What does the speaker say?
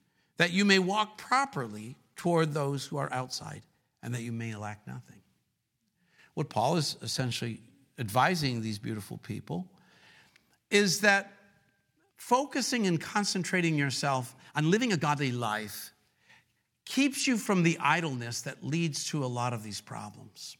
that you may walk properly toward those who are outside, and that you may lack nothing. What well, Paul is essentially advising these beautiful people is that focusing and concentrating yourself on living a godly life keeps you from the idleness that leads to a lot of these problems